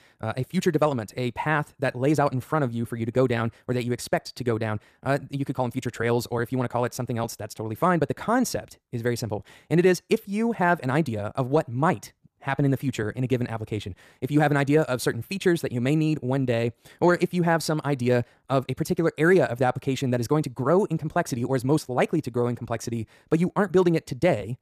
Uh, a future development, a path that lays out in front of you for you to go down or that you expect to go down. Uh, you could call them future trails, or if you want to call it something else, that's totally fine. But the concept is very simple. And it is if you have an idea of what might happen in the future in a given application, if you have an idea of certain features that you may need one day, or if you have some idea. Of a particular area of the application that is going to grow in complexity or is most likely to grow in complexity, but you aren't building it today,